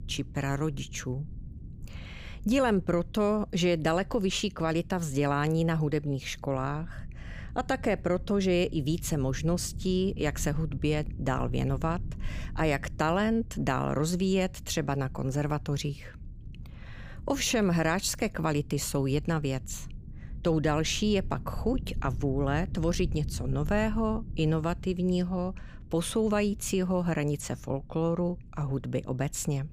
či prarodičů. Dílem proto, že je daleko vyšší kvalita vzdělání na hudebních školách, a také proto, že je i více možností, jak se hudbě dál věnovat a jak talent dál rozvíjet třeba na konzervatořích. Ovšem, hráčské kvality jsou jedna věc. Tou další je pak chuť a vůle tvořit něco nového, inovativního, posouvajícího hranice folkloru a hudby obecně.